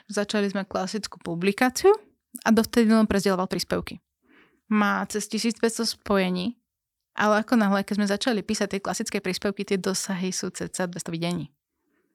že začali sme klasickú publikáciu a dovtedy on prezdieloval príspevky. Má cez 1500 spojení, ale ako nahlé, keď sme začali písať tie klasické príspevky, tie dosahy sú cez 200 videní.